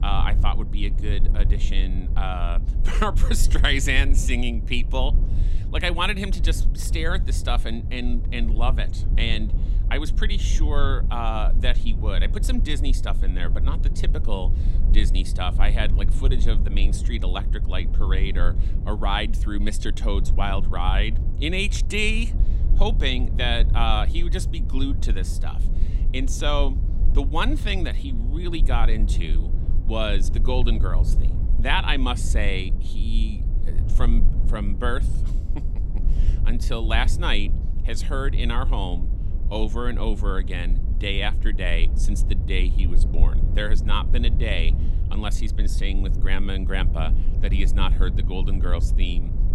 Uh, I thought would be a good addition. Uh, Barbara Streisand singing People like I wanted him to just stare at this stuff and and and love it. And I was pretty sure uh, that he would. I put some Disney stuff in there, but not the typical Disney stuff. I had like footage of the Main Street Electric Light Parade or a ride through Mr. Toad's Wild Ride in HD, hoping that uh, he would just be glued to this stuff. And so the one thing that he really got into was the Golden Girls theme. That I must say he from from birth until last night has heard in our home over and over again day after day since the day he was born. There has not been a day unless he's been staying with grandma and grandpa that he has not heard the Golden Girls theme